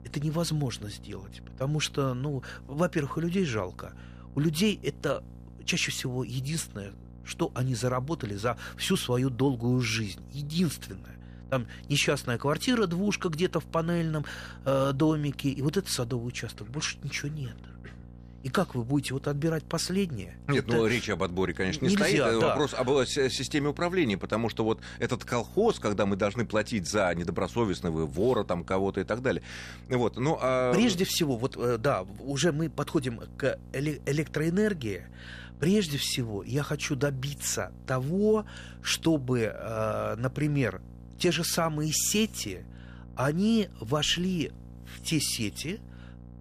это невозможно сделать, потому что, ну, во-первых, у людей жалко. У людей это чаще всего единственное, что они заработали за всю свою долгую жизнь. Единственное. Там несчастная квартира, двушка где-то в панельном э, домике. И вот этот садовый участок. Больше ничего нет. И как вы будете вот отбирать последнее? Нет, вот, ну это... речь об отборе, конечно, не нельзя, стоит. Нельзя, да. Вопрос об системе управления. Потому что вот этот колхоз, когда мы должны платить за недобросовестного вора, там кого-то и так далее. Вот, ну, а... Прежде всего, вот, да, уже мы подходим к электроэнергии. Прежде всего я хочу добиться того, чтобы, например... Те же самые сети, они вошли в те сети,